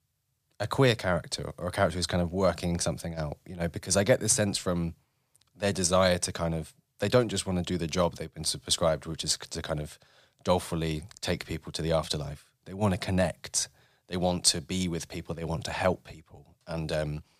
a queer character, or a character who's kind of working something out, you know, because I get this sense from their desire to kind of—they don't just want to do the job they've been prescribed, which is to kind of dolefully take people to the afterlife. They want to connect. They want to be with people. They want to help people. And um,